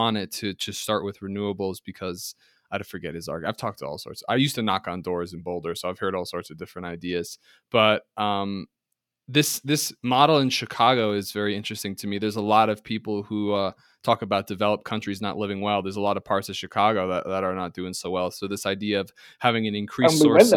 it to to start with renewables because I'd forget his argument. I've talked to all sorts. I used to knock on doors in Boulder, so I've heard all sorts of different ideas. But um, this this model in Chicago is very interesting to me. There's a lot of people who uh, talk about developed countries not living well. There's a lot of parts of Chicago that, that are not doing so well. So this idea of having an increased source